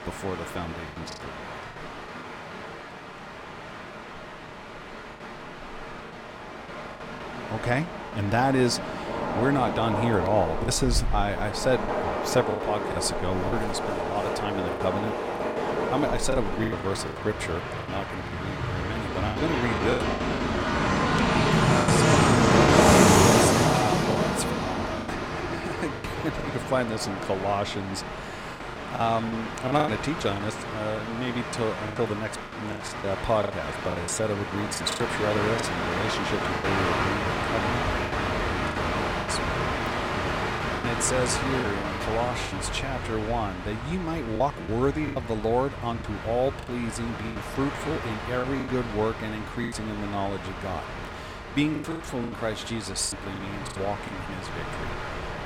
before the foundations of the world. Okay? And that is we're not done here at all. This is I, I said several podcasts ago, we're going to spend a lot of time in the covenant. I'm, I said I would read a verse of scripture. I'm not going to be reading very many, but I'm going to read this one. Because it is uh, well. It's phenomenal. Again, you'll find this in Colossians. Um, I'm not going to teach on this. Uh, maybe until until the next next uh, podcast. But I said I would read some scripture out of this in relationship to where we are going in covenant, and I am going to read this one. And it says here in Colossians chapter 1, that ye might walk worthy of the Lord unto all pleasing, being fruitful in every good work and increasing in the knowledge of God. Being fruitful in Christ Jesus simply means walking in his victory.